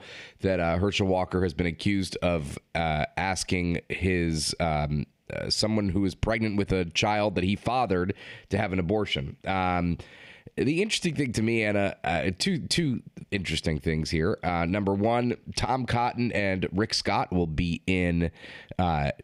that uh, Herschel Walker has been accused of uh, asking his. Um, uh, someone who is pregnant with a child that he fathered to have an abortion. Um, the interesting thing to me, and uh, two two interesting things here. Uh, number one, Tom Cotton and Rick Scott will be in uh,